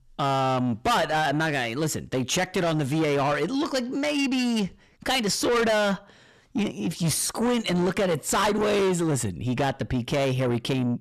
but uh, I'm not going to... Listen, they checked it on the VAR. It looked like maybe, kind of, sort of. You know, if you squint and look at it sideways... Listen, he got the PK. Harry came...